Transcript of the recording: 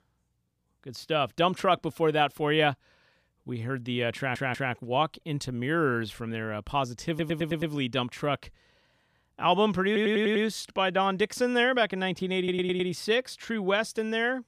Good stuff. Dump truck before that for you. We heard the uh, track Walk Into Mirrors from their uh, Positively Dump Truck album produced by Don Dixon there back in 1986. True West in there.